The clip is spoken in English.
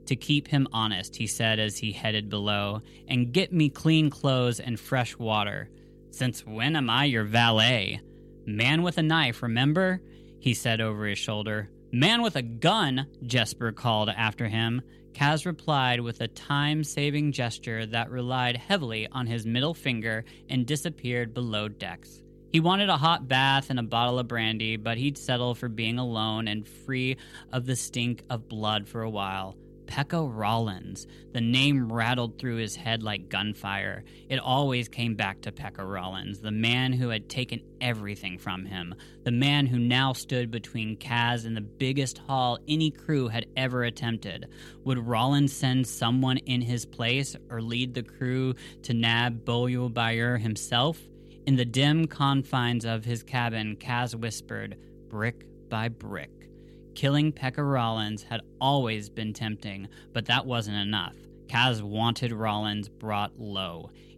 to keep him honest, he said as he headed below, and get me clean clothes and fresh water. Since when am I your valet? Man with a knife, remember? He said over his shoulder. Man with a gun, Jesper called after him. Kaz replied with a time saving gesture that relied heavily on his middle finger and disappeared below decks. He wanted a hot bath and a bottle of brandy, but he'd settle for being alone and free of the stink of blood for a while. Pekka Rollins—the name rattled through his head like gunfire. It always came back to Pekka Rollins, the man who had taken everything from him, the man who now stood between Kaz and the biggest haul any crew had ever attempted. Would Rollins send someone in his place, or lead the crew to nab Bolio Bayer himself? In the dim confines of his cabin, Kaz whispered, brick by brick. Killing Pekka Rollins had always been tempting, but that wasn't enough. Kaz wanted Rollins brought low.